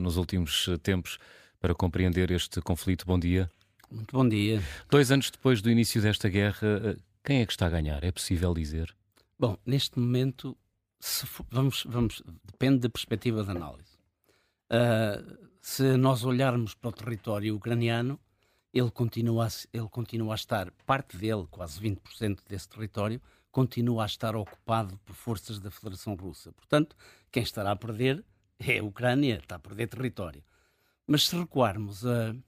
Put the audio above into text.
nos últimos uh, tempos para compreender este conflito. Bom dia. Muito bom dia. Dois anos depois do início desta guerra, uh, quem é que está a ganhar? É possível dizer? Bom, neste momento, se for, vamos, vamos. Depende da perspectiva de análise. Uh, se nós olharmos para o território ucraniano, ele continua a, ele continua a estar parte dele, quase 20% desse território. Continua a estar ocupado por forças da Federação Russa. Portanto, quem estará a perder é a Ucrânia, está a perder território. Mas se recuarmos a.